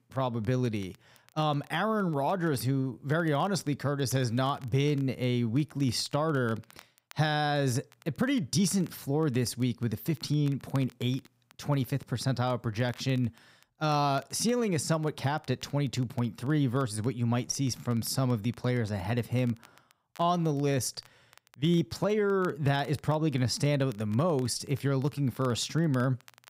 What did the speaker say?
probability. Um, Aaron Rodgers, who very honestly Curtis has not been a weekly starter has a pretty decent floor this week with a 15.8 25th percentile projection uh ceiling is somewhat capped at 22.3 versus what you might see from some of the players ahead of him on the list the player that is probably going to stand out the most if you're looking for a streamer